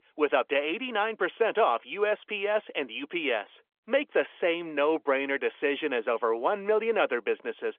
with up to 89% off USPS and UPS. Make the same no brainer decision as over 1 million other businesses